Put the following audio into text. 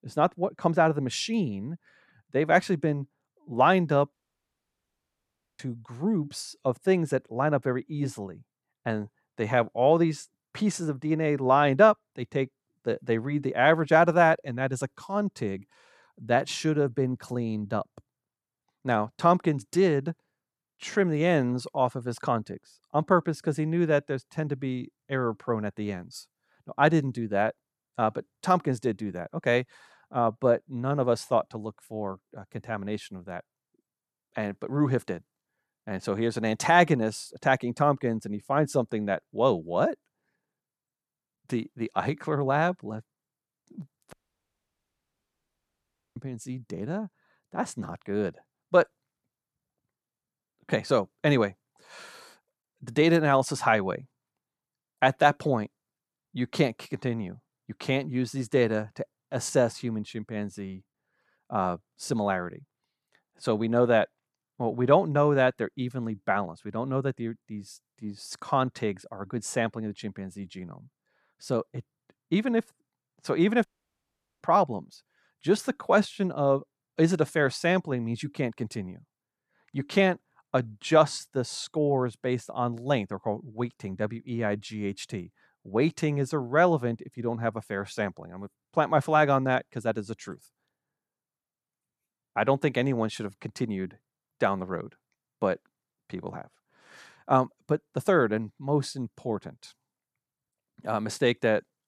it's not what comes out of the machine they've actually been lined up into groups of things that line up very easily and they have all these pieces of dna lined up they take the, they read the average out of that and that is a contig that should have been cleaned up now tompkins did trim the ends off of his contigs on purpose because he knew that there's tend to be error prone at the ends now, i didn't do that uh, but Tompkins did do that, okay. Uh, but none of us thought to look for uh, contamination of that, and but Ruhiff did, and so here's an antagonist attacking Tompkins, and he finds something that whoa what? The the Eichler lab left viral chimpanzee data. That's not good. But okay, so anyway, the data analysis highway. At that point, you can't continue. You can't use these data to assess human-chimpanzee uh, similarity. So we know that, well, we don't know that they're evenly balanced. We don't know that the, these these contigs are a good sampling of the chimpanzee genome. So it, even if, so even if problems, just the question of is it a fair sampling means you can't continue. You can't adjust the scores based on length or called weighting. W e i g h t waiting is irrelevant if you don't have a fair sampling i'm going to plant my flag on that because that is the truth i don't think anyone should have continued down the road but people have um, but the third and most important uh, mistake that